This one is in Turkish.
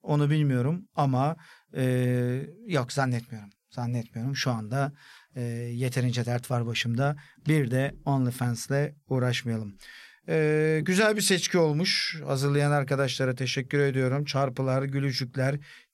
onu bilmiyorum ama e, yok zannetmiyorum. Zannetmiyorum şu anda e, yeterince dert var başımda. Bir de OnlyFans ile uğraşmayalım. E, güzel bir seçki olmuş. Hazırlayan arkadaşlara teşekkür ediyorum. Çarpılar, gülücükler,